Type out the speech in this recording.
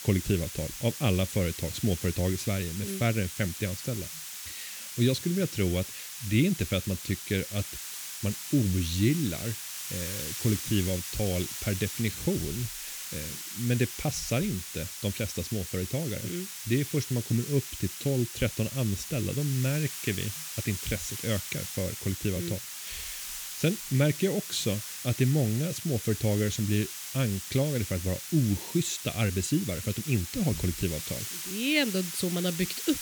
kollektivavtal av alla företag, småföretag i Sverige med mm. färre än 50 anställda. Och jag skulle vilja tro att det är inte för att man tycker att man ogillar Eh, kollektivavtal per definition. Eh, men det passar inte de flesta småföretagare. Mm. Det är först när man kommer upp till 12-13 anställda, då märker vi att intresset ökar för kollektivavtal. Mm. Sen märker jag också att det är många småföretagare som blir anklagade för att vara oschyssta arbetsgivare för att de inte har kollektivavtal. Det är ändå så man har byggt